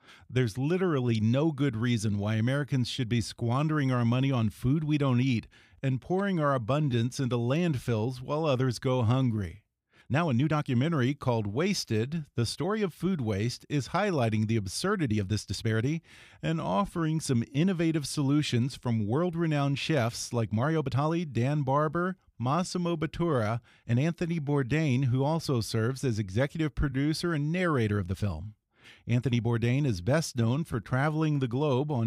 There's literally no good reason why Americans should be squandering our money on food we don't eat and pouring our abundance into landfills while others go hungry. Now, a new documentary called Wasted, the story of food waste, is highlighting the absurdity of this disparity and offering some innovative solutions from world renowned chefs like Mario Batali, Dan Barber, Massimo Batura, and Anthony Bourdain, who also serves as executive producer and narrator of the film. Anthony Bourdain is best known for traveling the globe